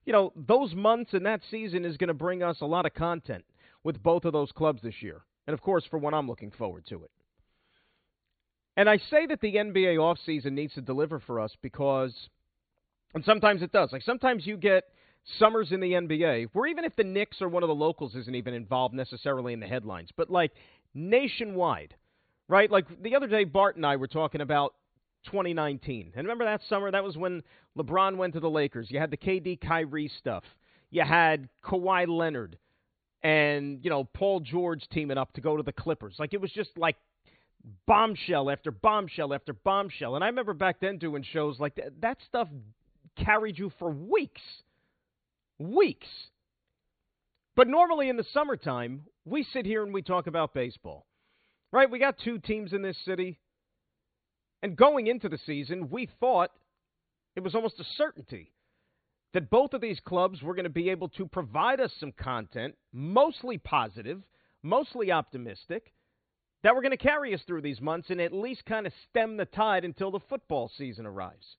you know, those months and that season is going to bring us a lot of content with both of those clubs this year. And, of course, for what I'm looking forward to it. And I say that the NBA offseason needs to deliver for us because, and sometimes it does. Like, sometimes you get summers in the NBA where even if the Knicks or one of the locals isn't even involved necessarily in the headlines, but like nationwide, right? Like, the other day, Bart and I were talking about 2019. And remember that summer? That was when LeBron went to the Lakers. You had the KD Kyrie stuff, you had Kawhi Leonard and, you know, Paul George teaming up to go to the Clippers. Like, it was just like. Bombshell after bombshell after bombshell. And I remember back then doing shows like that, that stuff carried you for weeks, weeks. But normally in the summertime, we sit here and we talk about baseball. right? We got two teams in this city, and going into the season, we thought it was almost a certainty that both of these clubs were going to be able to provide us some content, mostly positive, mostly optimistic. That we're going to carry us through these months and at least kind of stem the tide until the football season arrives.